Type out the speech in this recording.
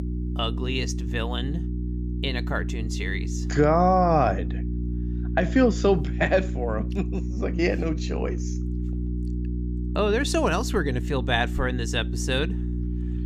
ugliest villain in a cartoon series. God. I feel so bad for him. it's like he yeah, had no choice. Oh, there's someone else we're going to feel bad for in this episode.